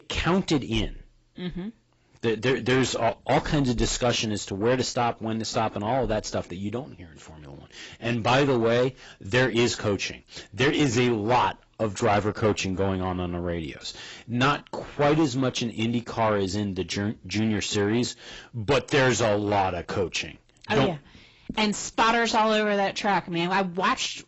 counted in. Mm-hmm. There, there's all kinds of discussion as to where to stop, when to stop, and all of that stuff that you don't hear in Formula One. And by the way, there is coaching. There is a lot of driver coaching going on on the radios. Not quite as much in IndyCar as in the Junior Series, but there's a lot of coaching. Oh, don't yeah. And spotters all over that track. I mean, I watched